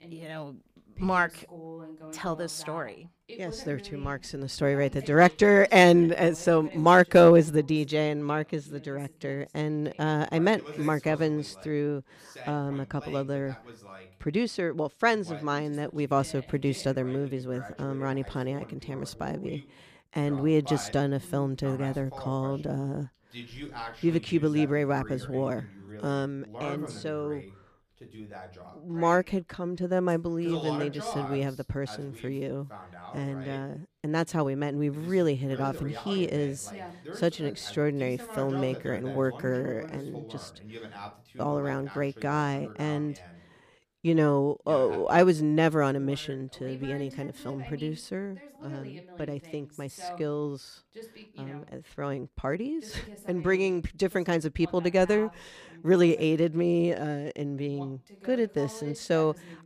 you know Mark tell this story. Yes, there are two marks in the story, right? The director, and, and so Marco is the DJ, and Mark is the director. And uh, I met Mark Evans through um, a couple other producer, well, friends of mine that we've also produced other movies with, um, Ronnie Pontiac and Tamara Spivey. And we had just done a film together called uh Viva Cuba Libre Rappers War. Um and so Mark had come to them, I believe, and they just said, We have the person for you. And uh and that's how we met and we really hit it off. And he is such an extraordinary filmmaker and worker and just all around great guy. And you know, oh, I was never on a mission to be any kind of film producer, um, but I think my skills um, at throwing parties and bringing different kinds of people together really aided me uh, in being good at this. And so